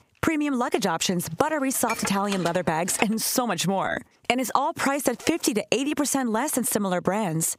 premium luggage options, buttery soft Italian leather bags, and so much more. And is all priced at fifty to eighty percent less than similar brands.